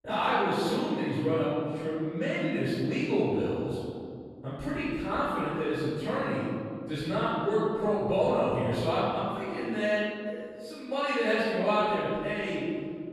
Now I would assume that he's run up tremendous legal bills. I'm pretty confident that his attorney does not work pro bono here. So I'm, I'm thinking that some money that has to go out there to pay